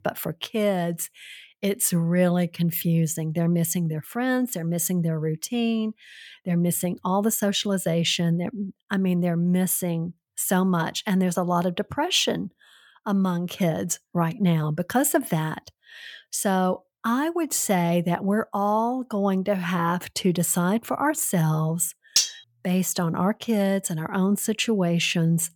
but for kids it's really confusing. They're missing their friends. They're missing their routine. They're missing all the socialization. They're, I mean, they're missing so much. And there's a lot of depression among kids right now because of that. So I would say that we're all going to have to decide for ourselves, based on our kids and our own situations,